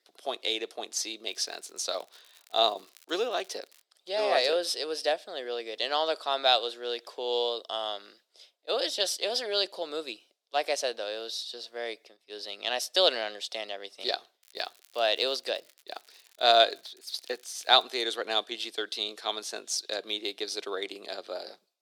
point a to point c make sense and so um really liked it yeah, yeah it, it was it was definitely really good and all the combat was really cool um it was just it was a really cool movie like i said though it was just very confusing and i still didn't understand everything yeah yeah but it was good yeah uh it's, it's out in theaters right now pg-13 common sense media gives it a rating of uh